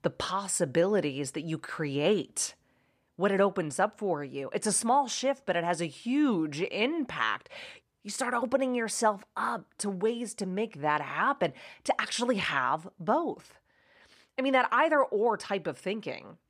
the possibilities that you create, what it opens up for you. It's a small shift, but it has a huge impact. You start opening yourself up to ways to make that happen, to actually have both. I mean, that either or type of thinking,